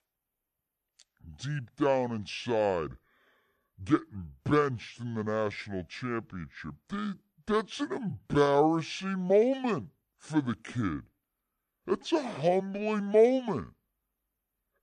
deep down inside getting benched in the national championship. That's an embarrassing moment for the kid. That's a humbling moment.